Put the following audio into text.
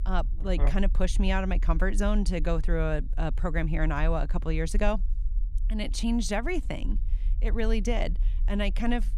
uh, like uh-huh. kind of pushed me out of my comfort zone to go through a, a program here in iowa a couple of years ago and it changed everything it really did and i kind of